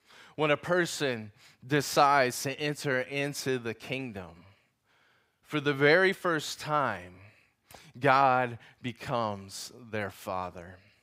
When a person Decides to enter into the kingdom for the very first time, God becomes their father,